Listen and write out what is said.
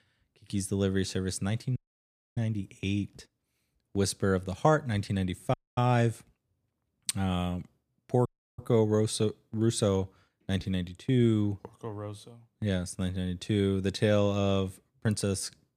ten. Kiki's Delivery Service, nineteen ninety eight. Whisper of the Heart, nineteen ninety five. Um, uh, porco Rosso, russo 1992 porco russo yes 1992 the tale of princess